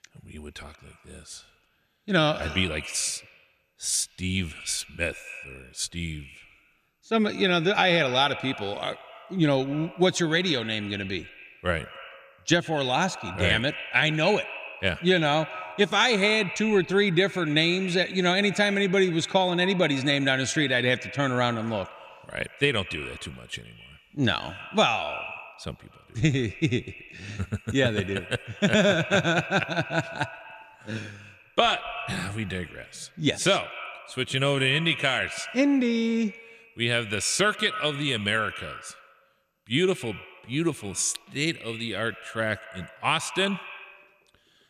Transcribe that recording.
And we would talk like this you know i'd be like S- steve smith or steve some you know i had a lot of people you know what's your radio name gonna be right Jeff Orlowski, damn right. it. I know it. Yeah. You know, if I had two or three different names that, you know, anytime anybody was calling anybody's name down the street, I'd have to turn around and look. Right. They don't do that too much anymore. No. Well, some people do. yeah, they do. but, we digress. Yes. So, switching over to IndyCars. cars. Indy. We have the Circuit of the Americas. Beautiful Beautiful state-of-the-art track in Austin,